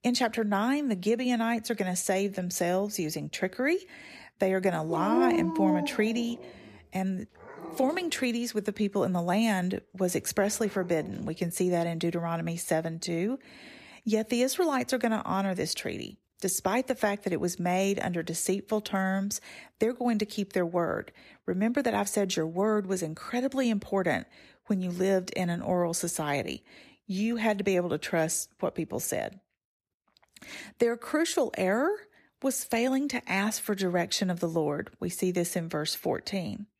In chapter nine, the Gibeonites are going to save themselves using trickery. They are going to lie and form a treaty, and forming treaties with the people in the land was expressly forbidden. We can see that in Deuteronomy 7 2. Yet the Israelites are going to honor this treaty. Despite the fact that it was made under deceitful terms, they're going to keep their word. Remember that I've said your word was incredibly important when you lived in an oral society. You had to be able to trust what people said. Their crucial error was failing to ask for direction of the Lord. We see this in verse 14.